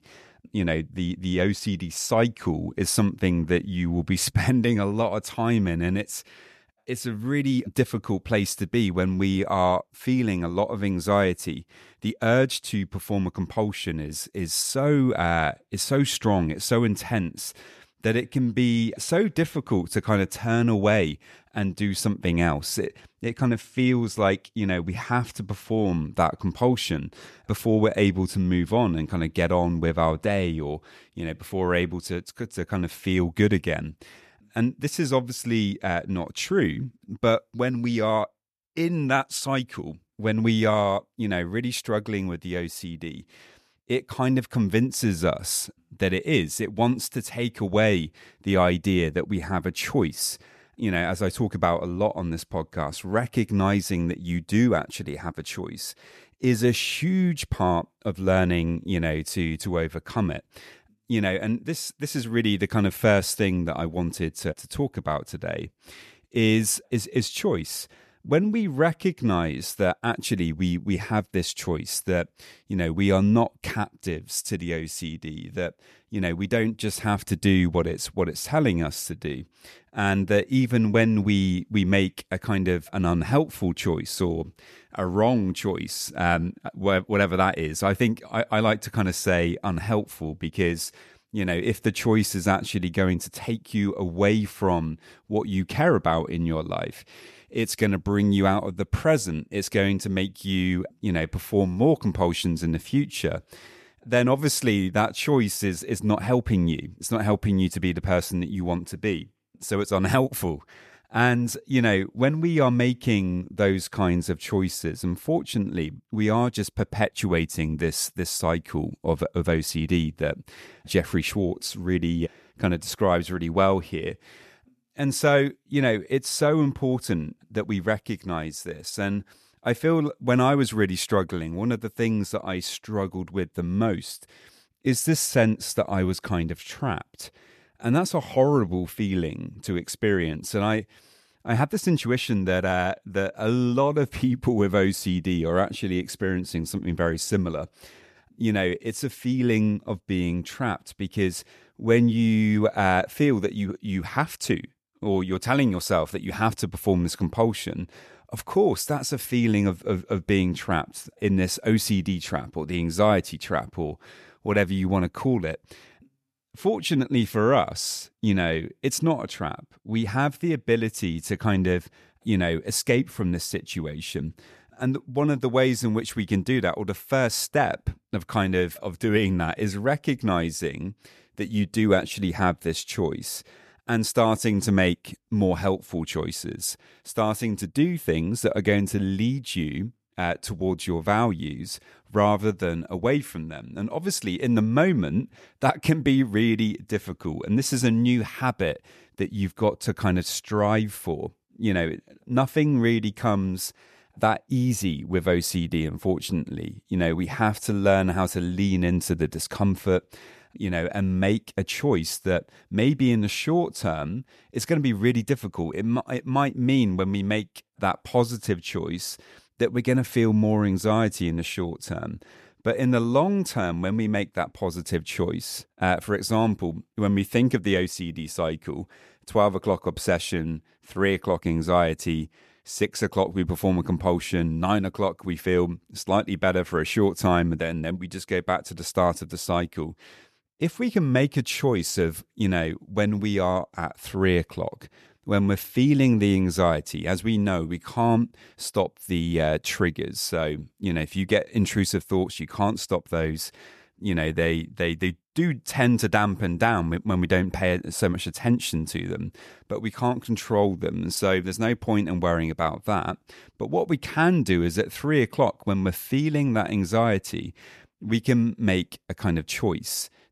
you know the the OCD cycle is something that you will be spending a lot of time in, and it's it's a really difficult place to be when we are feeling a lot of anxiety. The urge to perform a compulsion is is so uh, is so strong. It's so intense that it can be so difficult to kind of turn away and do something else. It it kind of feels like, you know, we have to perform that compulsion before we're able to move on and kind of get on with our day or, you know, before we're able to, to kind of feel good again. And this is obviously uh, not true, but when we are in that cycle, when we are, you know, really struggling with the OCD – it kind of convinces us that it is. It wants to take away the idea that we have a choice. You know, as I talk about a lot on this podcast, recognizing that you do actually have a choice is a huge part of learning. You know, to to overcome it. You know, and this this is really the kind of first thing that I wanted to, to talk about today. Is is is choice. When we recognize that actually we, we have this choice, that, you know, we are not captives to the OCD, that, you know, we don't just have to do what it's, what it's telling us to do. And that even when we, we make a kind of an unhelpful choice or a wrong choice, um, whatever that is, I think I, I like to kind of say unhelpful because you know if the choice is actually going to take you away from what you care about in your life it's going to bring you out of the present it's going to make you you know perform more compulsions in the future then obviously that choice is is not helping you it's not helping you to be the person that you want to be so it's unhelpful and, you know, when we are making those kinds of choices, unfortunately, we are just perpetuating this, this cycle of, of OCD that Jeffrey Schwartz really kind of describes really well here. And so, you know, it's so important that we recognize this. And I feel when I was really struggling, one of the things that I struggled with the most is this sense that I was kind of trapped. And that's a horrible feeling to experience and i I have this intuition that uh, that a lot of people with OCD are actually experiencing something very similar. You know it's a feeling of being trapped because when you uh, feel that you, you have to or you're telling yourself that you have to perform this compulsion, of course that's a feeling of of, of being trapped in this OCD trap or the anxiety trap or whatever you want to call it. Fortunately for us, you know, it's not a trap. We have the ability to kind of, you know, escape from this situation. And one of the ways in which we can do that, or the first step of kind of of doing that is recognizing that you do actually have this choice and starting to make more helpful choices, starting to do things that are going to lead you uh, towards your values rather than away from them and obviously in the moment that can be really difficult and this is a new habit that you've got to kind of strive for you know nothing really comes that easy with ocd unfortunately you know we have to learn how to lean into the discomfort you know and make a choice that maybe in the short term it's going to be really difficult it, m- it might mean when we make that positive choice that we're going to feel more anxiety in the short term but in the long term when we make that positive choice uh, for example when we think of the ocd cycle 12 o'clock obsession 3 o'clock anxiety 6 o'clock we perform a compulsion 9 o'clock we feel slightly better for a short time and then then we just go back to the start of the cycle if we can make a choice of you know when we are at 3 o'clock when we're feeling the anxiety, as we know, we can't stop the uh, triggers. So, you know, if you get intrusive thoughts, you can't stop those. You know, they, they, they do tend to dampen down when we don't pay so much attention to them, but we can't control them. So, there's no point in worrying about that. But what we can do is at three o'clock, when we're feeling that anxiety, we can make a kind of choice